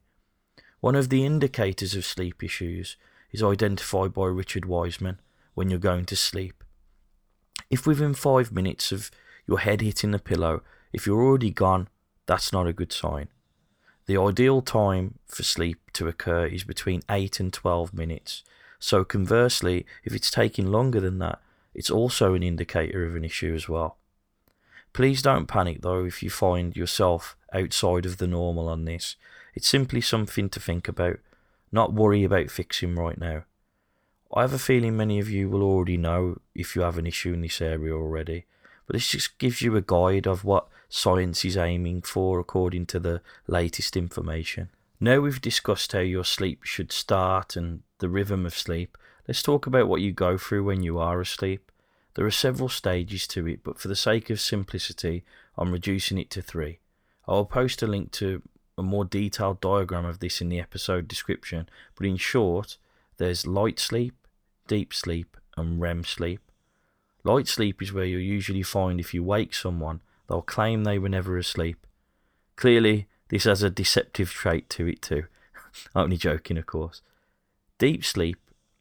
one of the indicators of sleep issues is identified by Richard Wiseman when you're going to sleep. If within five minutes of your head hitting the pillow, if you're already gone, that's not a good sign. The ideal time for sleep to occur is between eight and 12 minutes. So, conversely, if it's taking longer than that, it's also an indicator of an issue as well. Please don't panic though if you find yourself. Outside of the normal, on this. It's simply something to think about, not worry about fixing right now. I have a feeling many of you will already know if you have an issue in this area already, but this just gives you a guide of what science is aiming for according to the latest information. Now we've discussed how your sleep should start and the rhythm of sleep, let's talk about what you go through when you are asleep. There are several stages to it, but for the sake of simplicity, I'm reducing it to three. I'll post a link to a more detailed diagram of this in the episode description. But in short, there's light sleep, deep sleep, and REM sleep. Light sleep is where you'll usually find if you wake someone, they'll claim they were never asleep. Clearly, this has a deceptive trait to it, too. Only joking, of course. Deep sleep